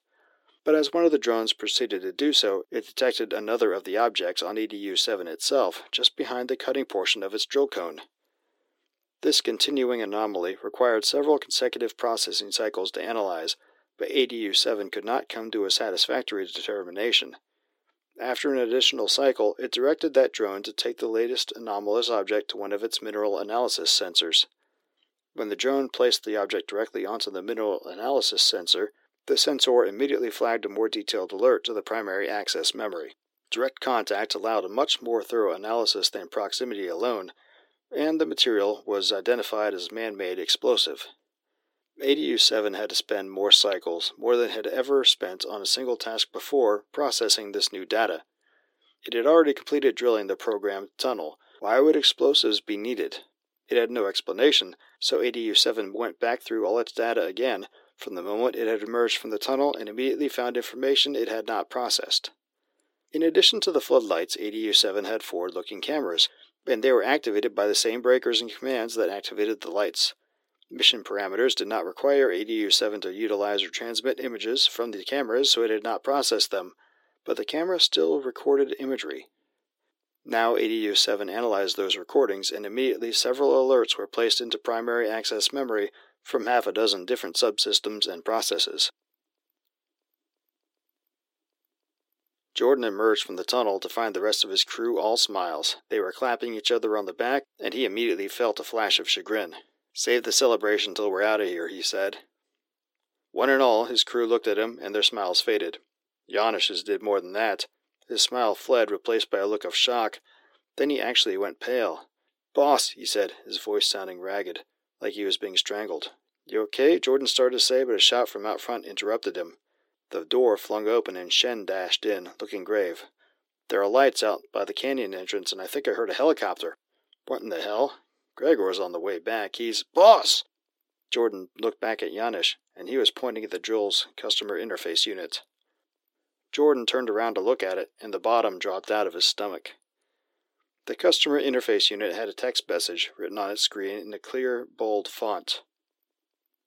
But as one of the drones proceeded to do so, it detected another of the objects on ADU 7 itself, just behind the cutting portion of its drill cone. This continuing anomaly required several consecutive processing cycles to analyze, but ADU 7 could not come to a satisfactory determination. After an additional cycle, it directed that drone to take the latest anomalous object to one of its mineral analysis sensors. When the drone placed the object directly onto the mineral analysis sensor, the sensor immediately flagged a more detailed alert to the primary access memory. Direct contact allowed a much more thorough analysis than proximity alone. And the material was identified as man made explosive. ADU 7 had to spend more cycles, more than it had ever spent on a single task before, processing this new data. It had already completed drilling the programmed tunnel. Why would explosives be needed? It had no explanation, so ADU 7 went back through all its data again from the moment it had emerged from the tunnel and immediately found information it had not processed. In addition to the floodlights, ADU 7 had forward looking cameras. And they were activated by the same breakers and commands that activated the lights. Mission parameters did not require ADU 7 to utilize or transmit images from the cameras, so it had not processed them, but the camera still recorded imagery. Now ADU 7 analyzed those recordings, and immediately several alerts were placed into primary access memory from half a dozen different subsystems and processes. Jordan emerged from the tunnel to find the rest of his crew all smiles. They were clapping each other on the back, and he immediately felt a flash of chagrin. Save the celebration till we're out of here, he said. One and all, his crew looked at him, and their smiles faded. Yannish's did more than that. His smile fled, replaced by a look of shock. Then he actually went pale. Boss, he said, his voice sounding ragged, like he was being strangled. You okay? Jordan started to say, but a shout from out front interrupted him. The door flung open and Shen dashed in, looking grave. There are lights out by the canyon entrance, and I think I heard a helicopter. What in the hell? Gregor's on the way back. He's Boss! Jordan looked back at Yanish, and he was pointing at the drill's customer interface unit. Jordan turned around to look at it, and the bottom dropped out of his stomach. The customer interface unit had a text message written on its screen in a clear, bold font.